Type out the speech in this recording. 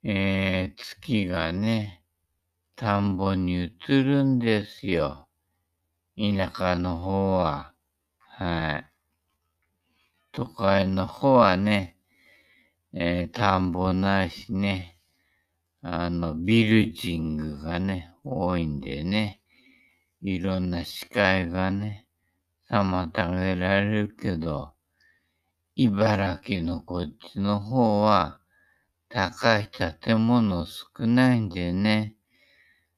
えー、月がね、田んぼに移るんですよ。田舎の方は。はい。都会の方はね、えー、田んぼないしね、あのビルジングがね、多いんでね、いろんな視界がね、妨げられるけど、茨城のこっちの方は、高い建物少ないんでね